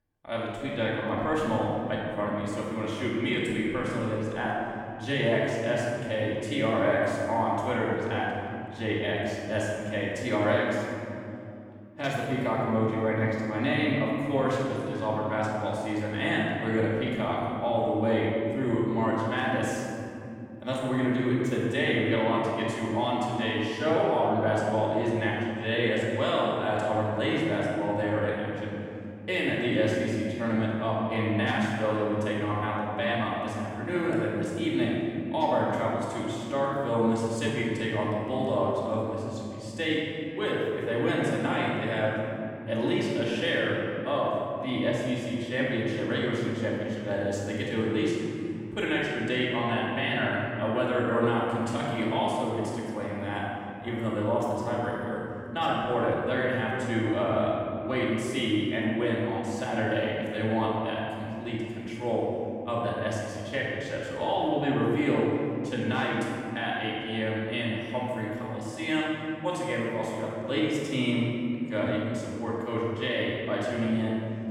i have the tweet deck of my personal right in front of me so if you want to shoot me a tweet personally that is at JXSNKTRX on Twitter. It is at JXSNKTRX. Has the peacock emoji right next to my name, of course, because it is Auburn basketball season, and we're gonna peacock all the way through March Madness. And that's what we're gonna do today. We got a lot to get to on today's show. Auburn basketball is in action today, as well as Auburn ladies basketball. They are in action. In the SEC tournament up in Nashville, they will be taking on Alabama this afternoon. And then this evening, Auburn travels to Starkville, Mississippi to take on the Bulldogs of Mississippi State. With, if they win tonight, they have at least a share of the SEC championship, regular season championship, that is. So they get to at least put an extra date on that banner, uh, whether or not Kentucky also gets to claim that, even though they lost the tiebreaker. Not important. They're going to have to. Uh, Wait and see and win on Saturday if they want that complete control of that SEC championship. So all will be revealed tonight at 8 p.m. in Humphrey Coliseum. Once again, we've also got the ladies' team. Uh, you can support Koja J by tuning in